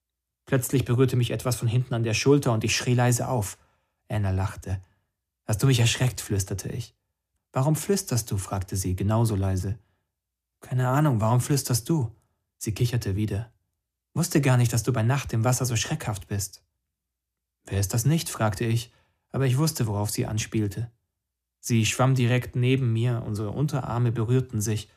Plötzlich berührte mich etwas von hinten an der Schulter, und ich schrie leise auf. Anna lachte. Hast du mich erschreckt? flüsterte ich. Warum flüsterst du? fragte sie, genauso leise. Keine Ahnung, warum flüsterst du? Sie kicherte wieder. Wusste gar nicht, dass du bei Nacht im Wasser so schreckhaft bist. Wer ist das nicht? fragte ich, aber ich wusste, worauf sie anspielte. Sie schwamm direkt neben mir, unsere Unterarme berührten sich.